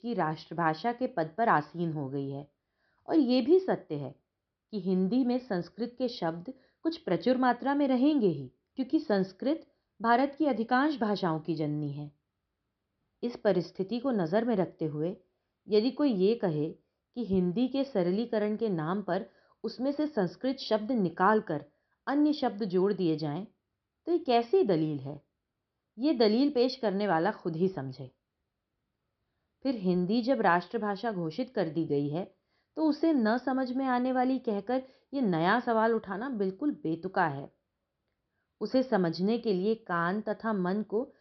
राष्ट्रभाषा के पद पर आसीन हो गई है और ये भी सत्य है कि हिंदी में संस्कृत के शब्द कुछ प्रचुर मात्रा में रहेंगे ही क्योंकि संस्कृत भारत की अधिकांश भाषाओं की जननी है इस परिस्थिति को नजर में रखते हुए यदि कोई ये कहे कि हिंदी के सरलीकरण के नाम पर उसमें से संस्कृत शब्द निकाल कर अन्य शब्द जोड़ दिए जाएं, तो ये कैसी दलील है ये दलील पेश करने वाला खुद ही समझे फिर हिंदी जब राष्ट्रभाषा घोषित कर दी गई है तो उसे न समझ में आने वाली कहकर यह नया सवाल उठाना बिल्कुल बेतुका है उसे समझने के लिए कान तथा मन को